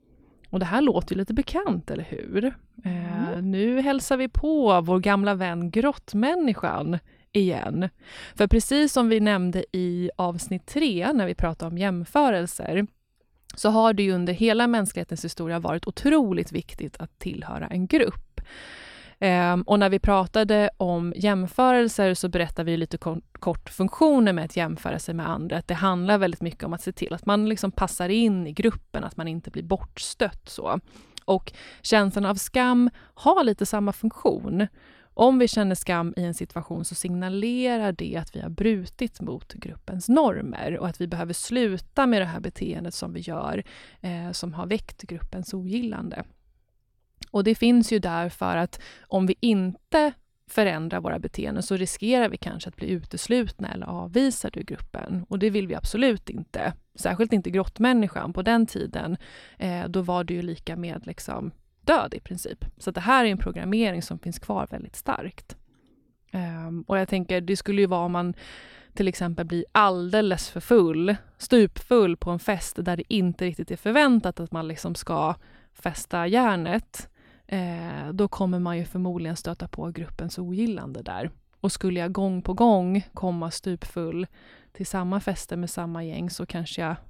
Och det här låter ju lite bekant, eller hur? Mm. Eh, nu hälsar vi på vår gamla vän grottmänniskan igen. För precis som vi nämnde i avsnitt tre, när vi pratade om jämförelser, så har det ju under hela mänsklighetens historia varit otroligt viktigt att tillhöra en grupp. Och när vi pratade om jämförelser så berättade vi lite kort funktioner med att jämföra sig med andra, att det handlar väldigt mycket om att se till att man liksom passar in i gruppen, att man inte blir bortstött. så Och känslan av skam har lite samma funktion. Om vi känner skam i en situation så signalerar det att vi har brutit mot gruppens normer och att vi behöver sluta med det här beteendet som vi gör, eh, som har väckt gruppens ogillande. Och Det finns ju där för att om vi inte förändrar våra beteenden så riskerar vi kanske att bli uteslutna eller avvisade i gruppen. Och Det vill vi absolut inte. Särskilt inte grottmänniskan på den tiden. Då var det ju lika med liksom död i princip. Så det här är en programmering som finns kvar väldigt starkt. Och jag tänker, Det skulle ju vara om man till exempel blir alldeles för full, stupfull på en fest där det inte riktigt är förväntat att man liksom ska fästa hjärnet då kommer man ju förmodligen stöta på gruppens ogillande där. Och skulle jag gång på gång komma stupfull till samma fester med samma gäng så kanske jag